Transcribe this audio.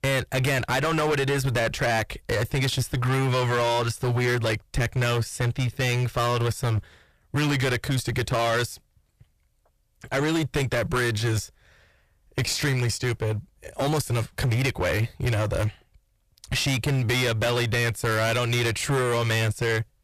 and again i don't know what it is with that track i think it's just the groove overall just the weird like techno synthy thing followed with some really good acoustic guitars i really think that bridge is extremely stupid almost in a comedic way, you know, the, she can be a belly dancer. I don't need a true romancer.